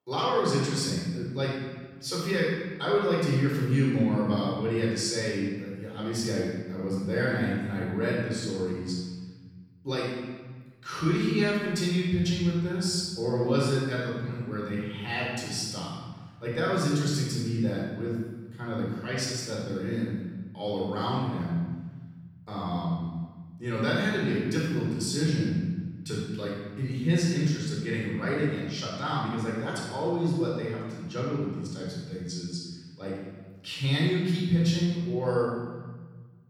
Lauer was interesting like Sophia I would like to hear from you more about what he had to say but, you know, obviously I I wasn't there and I and I read the stories like could he have continued pitching with this or was it at the point where they had to stop? like that was interesting to me that with kind of the crisis that they're in all around him um, you know that had to be a difficult decision to like in his interest of getting right again shut down because like that's always what they have to juggle with these types of things is like can you keep pitching or